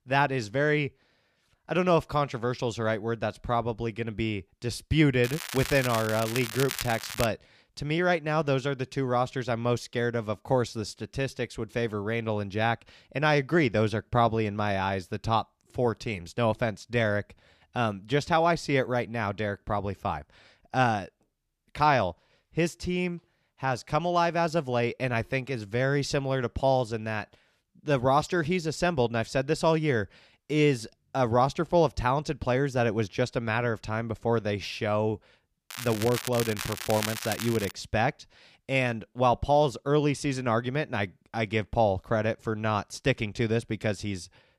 That is very I don't know if controversial is the right word. That's probably going to be disputed within our uh, league group text. But to me, right now, those are the two rosters I'm most scared of. Of course, the statistics would favor Randall and Jack. And I agree, those are probably in my eyes the top four teams. No offense, Derek. Um, just how I see it right now, Derek probably five. Uh, Kyle, his team has come alive as of late and I think is very similar to Paul's in that the roster he's assembled, and I've said this all year, is a roster full of talented players that it was just a matter of time before they show the workload and performance that you would expect. And while Paul's early season argument, and I, I give Paul credit for not sticking to this because he's